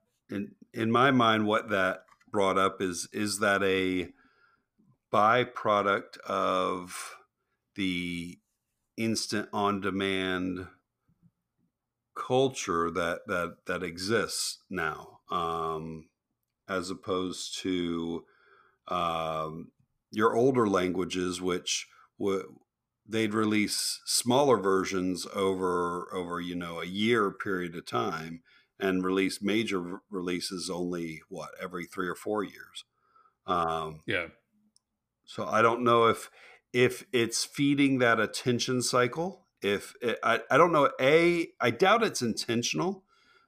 in, in my mind what that brought up is is that a byproduct of the instant on demand culture that that that exists now, um, as opposed to um, your older languages which would they'd release smaller versions over over you know a year period of time and release major re- releases only what every three or four years um yeah so i don't know if if it's feeding that attention cycle if it, I, I don't know a i doubt it's intentional